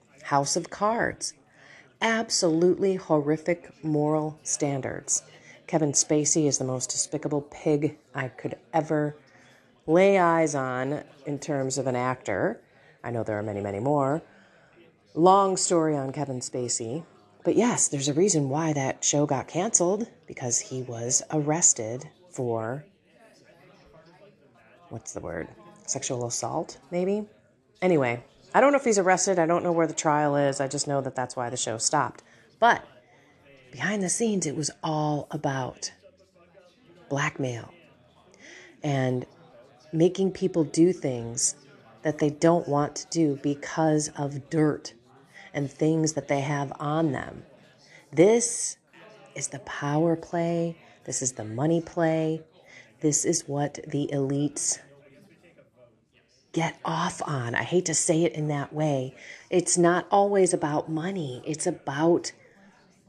House of Cards, absolutely horrific moral standards. Kevin Spacey is the most despicable pig I could ever lay eyes on in terms of an actor. I know there are many, many more. Long story on Kevin Spacey. But yes, there's a reason why that show got canceled because he was arrested for what's the word? Sexual assault, maybe? Anyway, I don't know if he's arrested. I don't know where the trial is. I just know that that's why the show stopped. But behind the scenes, it was all about blackmail and making people do things that they don't want to do because of dirt. And things that they have on them. This is the power play. This is the money play. This is what the elites get off on. I hate to say it in that way. It's not always about money, it's about